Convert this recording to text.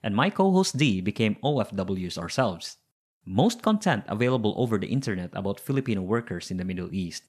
and my co-host D became OFWs ourselves. Most content available over the internet about Filipino workers in the Middle East